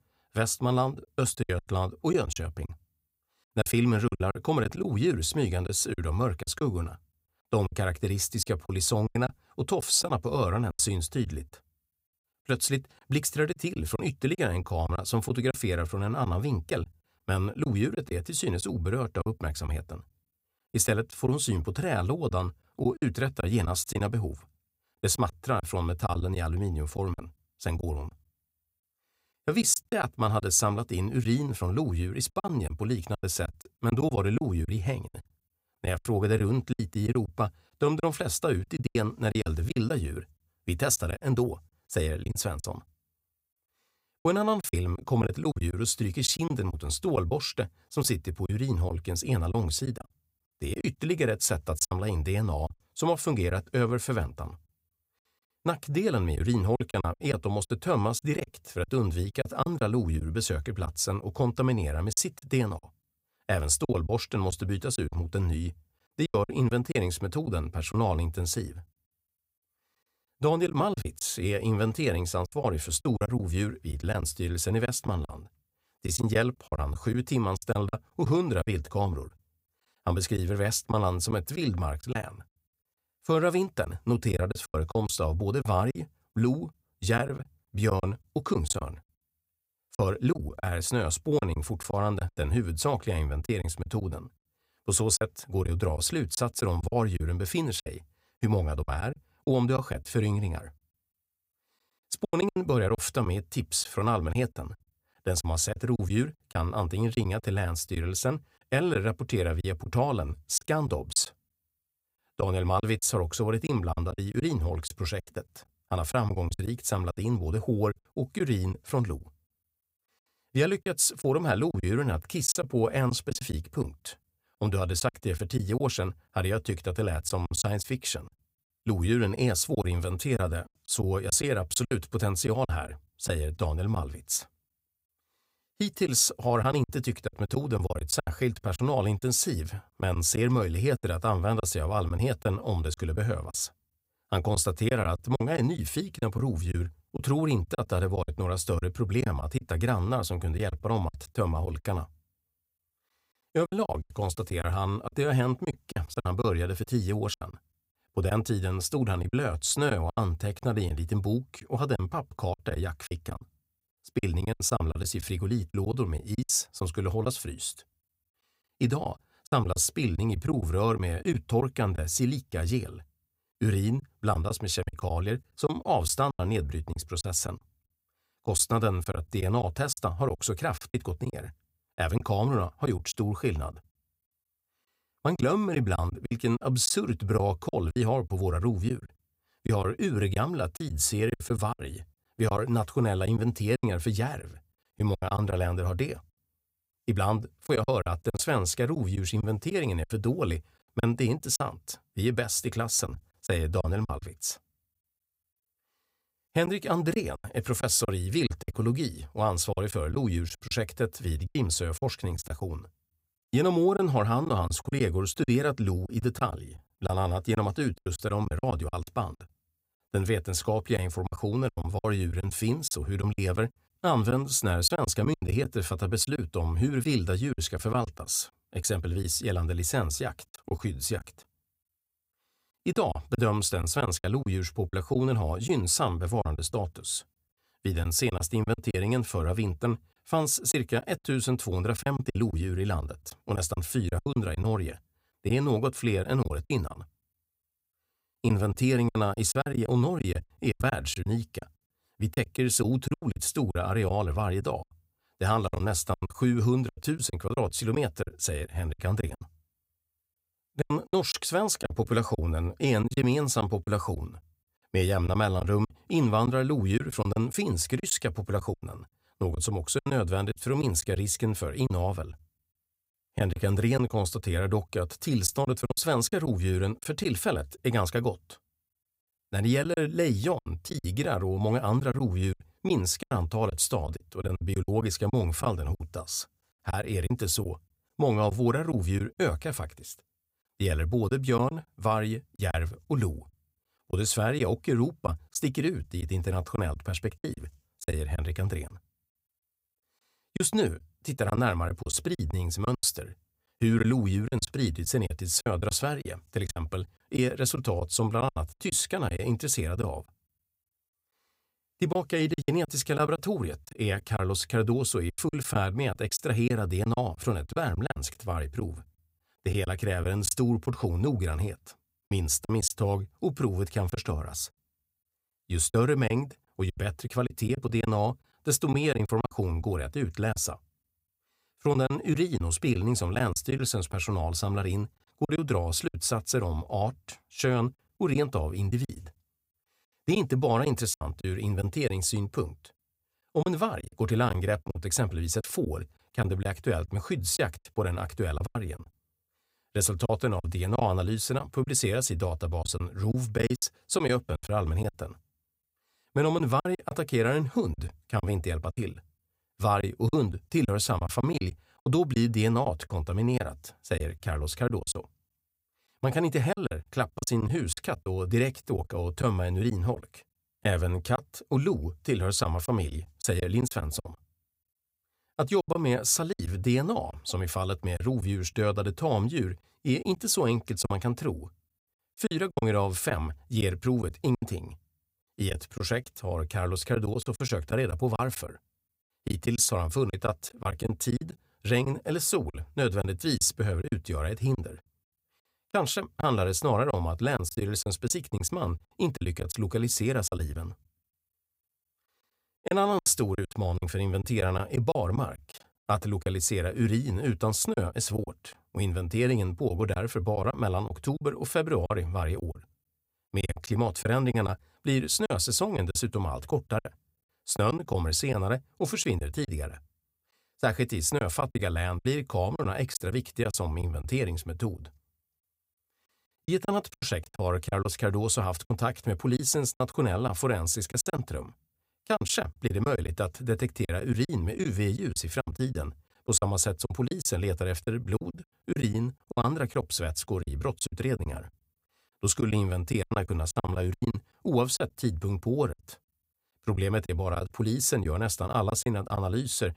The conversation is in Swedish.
Västmanland, Östergötland och Jönköping. När filmen rullar kommer ett lodjur smygandes ur de mörka skuggorna. De karakteristiska polisongerna och tofsarna på öronen syns tydligt. Plötsligt blixtrar det till från ytterligare en kamera som fotograferar från en annan vinkel men lodjuret är till synes oberört av uppmärksamheten. Istället får hon syn på trälådan och uträttar genast sina behov. Det smattrar från metallen i aluminiumformen, sen går hon. Jag visste att man hade samlat in urin från lodjur i Spanien på liknande sätt, men då var det lodjur i hägn. När jag frågade runt lite i Europa dömde de flesta ut idén när det gällde vilda djur. Vi testade ändå, säger Linn Svensson. På en annan film kommer ett lodjur och stryker kinden mot en stålborste som sitter på urinholkens ena långsida. Det är ytterligare ett sätt att samla in DNA som har fungerat över förväntan. Nackdelen med urinholkarna är att de måste tömmas direkt för att undvika att andra lodjur besöker platsen och kontaminerar med sitt DNA. Även stålborsten måste bytas ut mot en ny. Det gör inventeringsmetoden personalintensiv. Daniel Malvits är inventeringsansvarig för stora rovdjur vid Länsstyrelsen i Västmanland. Till sin hjälp har han sju timmanställda och hundra viltkameror. Han beskriver Västmanland som ett vildmarkslän. Förra vintern noterades förekomst av både varg, lo, järv, björn och kungsörn. För lo är snöspårning fortfarande den huvudsakliga inventeringsmetoden. På så sätt går det att dra slutsatser om var djuren befinner sig, hur många de är, och om det har skett föryngringar. Spåningen börjar ofta med ett tips från allmänheten. Den som har sett rovdjur kan antingen ringa till Länsstyrelsen eller rapportera via portalen Scandobs. Daniel Malvits har också varit inblandad i urinholksprojektet. Han har framgångsrikt samlat in både hår och urin från lo. Vi har lyckats få de här lodjuren att kissa på en specifik punkt. Om du hade sagt det för tio år sedan hade jag tyckt att det lät som science fiction. Lodjuren är svårinventerade, så jag ser absolut potential här, säger Daniel Malvitz. Hittills har han inte tyckt att metoden varit särskilt personalintensiv, men ser möjligheter att använda sig av allmänheten om det skulle behövas. Han konstaterar att många är nyfikna på rovdjur och tror inte att det hade varit några större problem att hitta grannar som kunde hjälpa dem att tömma holkarna. Överlag konstaterar han att det har hänt mycket sedan han började för tio år sedan, på den tiden stod han i blöt snö och antecknade i en liten bok och hade en pappkarta i jackfickan. Spillningen samlades i frigolitlådor med is som skulle hållas fryst. Idag samlas spillning i provrör med uttorkande silikagel. Urin blandas med kemikalier som avstannar nedbrytningsprocessen. Kostnaden för att DNA-testa har också kraftigt gått ner. Även kamerorna har gjort stor skillnad. Man glömmer ibland vilken absurd bra koll vi har på våra rovdjur. Vi har urgamla tidsserier för varg. Vi har nationella inventeringar för järv. Hur många andra länder har det? Ibland får jag höra att den svenska rovdjursinventeringen är för dålig, men det är inte sant. Vi är bäst i klassen, säger Daniel Malvitz. Henrik Andrén är professor i viltekologi och ansvarig för lodjursprojektet vid Grimsö forskningsstation. Genom åren har han och hans kollegor studerat lo i detalj, bland annat genom att utrusta dem med radiohalsband. Den vetenskapliga informationen om var djuren finns och hur de lever används när svenska myndigheter fattar beslut om hur vilda djur ska förvaltas, exempelvis gällande licensjakt och skyddsjakt. Idag bedöms den svenska lodjurspopulationen ha gynnsam bevarandestatus. Vid den senaste inventeringen förra vintern fanns cirka 1250 lodjur i landet och nästan 400 i Norge. Det är något fler än året innan. Inventeringarna i Sverige och Norge är världsunika. Vi täcker så otroligt stora arealer varje dag. Det handlar om nästan 700 000 kvadratkilometer, säger Henrik Andrén. Den norsksvenska populationen är en gemensam population. Med jämna mellanrum invandrar lodjur från den finsk-ryska populationen något som också är nödvändigt för att minska risken för inavel. Henrik Andreen konstaterar dock att tillståndet för de svenska rovdjuren för tillfället är ganska gott. När det gäller lejon, tigrar och många andra rovdjur minskar antalet stadigt och den biologiska mångfalden hotas. Här är det inte så. Många av våra rovdjur ökar faktiskt. Det gäller både björn, varg, järv och lo. Både Sverige och Europa sticker ut i ett internationellt perspektiv, säger Henrik Andreen. Just nu tittar han närmare på spridningsmönster. Hur lodjuren spridit sig ner till södra Sverige, till exempel, är resultat som bland annat tyskarna är intresserade av. Tillbaka i det genetiska laboratoriet är Carlos Cardoso i full färd med att extrahera DNA från ett värmländskt vargprov. Det hela kräver en stor portion noggrannhet, minsta misstag och provet kan förstöras. Ju större mängd och ju bättre kvalitet på DNA desto mer information går det att utläsa. Från den urin och spillning som länsstyrelsens personal samlar in går det att dra slutsatser om art, kön och rent av individ. Det är inte bara intressant ur inventeringssynpunkt. Om en varg går till angrepp mot exempelvis ett får kan det bli aktuellt med skyddsjakt på den aktuella vargen. Resultaten av DNA-analyserna publiceras i databasen Rovebase som är öppen för allmänheten. Men om en varg attackerar en hund kan vi inte hjälpa till. Varg och hund tillhör samma familj och då blir DNAt kontaminerat, säger Carlos Cardoso. Man kan inte heller klappa sin huskatt och direkt åka och tömma en urinholk. Även katt och lo tillhör samma familj, säger Linn Svensson. Att jobba med saliv-DNA, som i fallet med rovdjursdödade tamdjur, är inte så enkelt som man kan tro. Fyra gånger av fem ger provet ingenting. I ett projekt har Carlos Cardoso försökt ta reda på varför. Hittills har han funnit att varken tid, regn eller sol nödvändigtvis behöver utgöra ett hinder. Kanske handlar det snarare om att länsstyrelsens besiktningsman inte lyckats lokalisera saliven. En annan stor utmaning för inventerarna är barmark. Att lokalisera urin utan snö är svårt och inventeringen pågår därför bara mellan oktober och februari varje år. Med klimatförändringarna blir snösäsongen dessutom allt kortare, snön kommer senare och försvinner tidigare. Särskilt i snöfattiga län blir kamerorna extra viktiga som inventeringsmetod. I ett annat projekt har Carlos Cardoso haft kontakt med polisens nationella forensiska centrum. Kanske blir det möjligt att detektera urin med UV-ljus i framtiden, på samma sätt som polisen letar efter blod, urin och andra kroppsvätskor i brottsutredningar. Då skulle inventerarna kunna samla urin oavsett tidpunkt på året. Problemet är bara att polisen gör nästan alla sina analyser